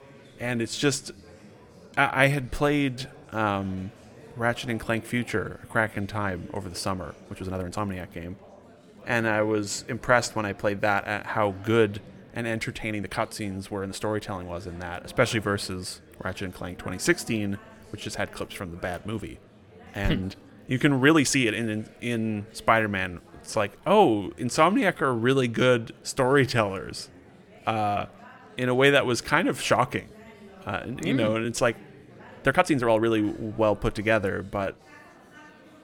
And it's just... I had played um, Ratchet & Clank Future, A Crack in Time, over the summer. Which was another Insomniac game. And I was impressed when I played that at how good and entertaining the cutscenes were and the storytelling was in that. Especially versus Ratchet & Clank 2016, which just had clips from the bad movie. And... You can really see it in in, in Spider Man. It's like, oh, Insomniac are really good storytellers, Uh in a way that was kind of shocking, uh, and, you mm. know. And it's like, their cutscenes are all really well put together, but